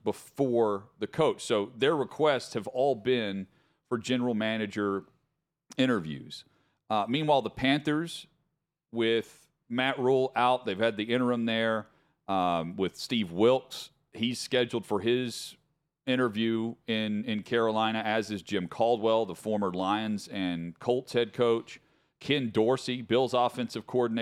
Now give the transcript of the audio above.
before the coach. So their requests have all been for general manager interviews. Uh, meanwhile, the Panthers, with Matt Rule out, they've had the interim there. Um, with Steve Wilkes. He's scheduled for his interview in, in Carolina, as is Jim Caldwell, the former Lions and Colts head coach. Ken Dorsey, Bills' offensive